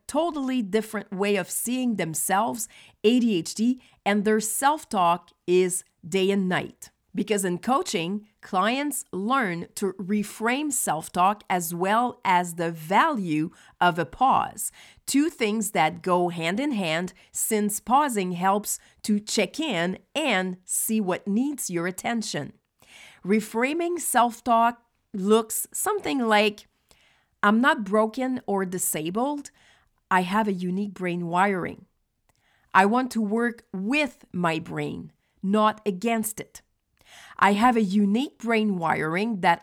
totally different way of seeing themselves, ADHD, and their self talk is day and night. Because in coaching, clients learn to reframe self talk as well as the value of a pause. Two things that go hand in hand, since pausing helps to check in and see what needs your attention. Reframing self talk looks something like I'm not broken or disabled, I have a unique brain wiring. I want to work with my brain, not against it. I have a unique brain wiring that